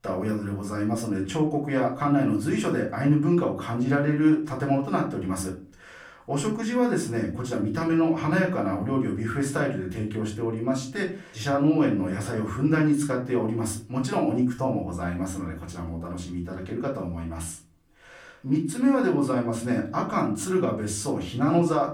たお宿でございますので彫刻や館内の随所でアイヌ文化を感じられる建物となっておりますお食事はですねこちら見た目の華やかなお料理をビュッフェスタイルで提供しておりまして自社農園の野菜をふんだんに使っておりますもちろんお肉等もございますのでこちらもお楽しみいただけるかと思います3つ目はでございますね阿寒鶴賀別荘雛野座